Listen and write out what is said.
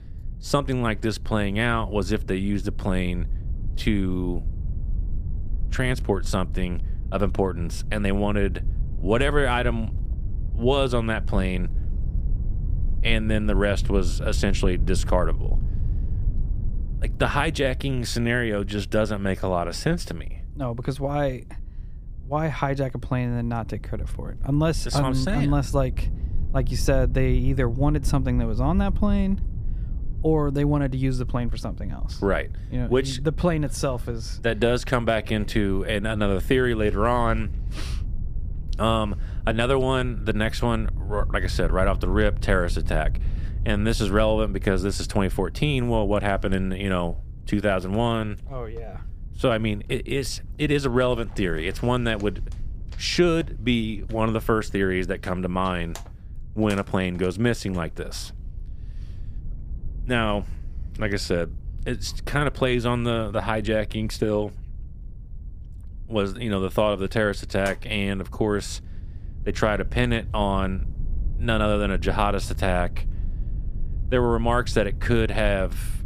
something like this playing out was if they used a plane to transport something of importance, and they wanted whatever item was on that plane. And then the rest was essentially discardable. Like the hijacking scenario, just doesn't make a lot of sense to me. No, because why? Why hijack a plane and then not take credit for it? Unless, That's un- what I'm unless, like, like you said, they either wanted something that was on that plane, or they wanted to use the plane for something else. Right. You know, Which the plane itself is that does come back into an, another theory later on. Um. Another one, the next one, like I said, right off the rip, terrorist attack, and this is relevant because this is 2014. Well, what happened in you know 2001? Oh yeah. So I mean, it is it is a relevant theory. It's one that would should be one of the first theories that come to mind when a plane goes missing like this. Now, like I said, it kind of plays on the the hijacking still was you know the thought of the terrorist attack, and of course. They tried to pin it on none other than a jihadist attack. There were remarks that it could have